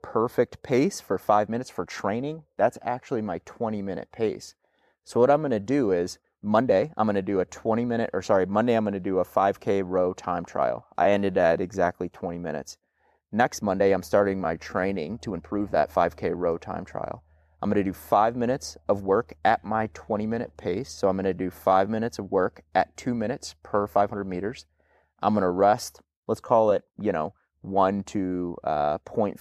perfect pace for five minutes for training, that's actually my 20 minute pace. So what I'm going to do is Monday, I'm going to do a 20 minute, or sorry, Monday, I'm going to do a 5K row time trial. I ended at exactly 20 minutes. Next Monday, I'm starting my training to improve that 5K row time trial. I'm going to do five minutes of work at my 20-minute pace. So I'm going to do five minutes of work at two minutes per 500 meters. I'm going to rest. Let's call it you know one to